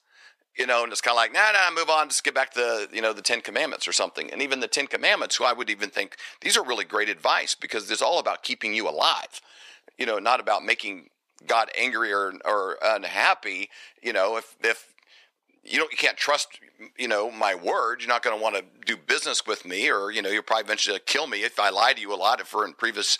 You know, and it's kind of like, nah, nah, move on. Just get back to the you know the Ten Commandments or something. And even the Ten Commandments, who I would even think these are really great advice because it's all about keeping you alive, you know, not about making. Got angry or, or unhappy, you know. If if you don't, you can't trust. You know my word. You're not going to want to do business with me, or you know you are probably eventually gonna kill me if I lie to you a lot. If we're in previous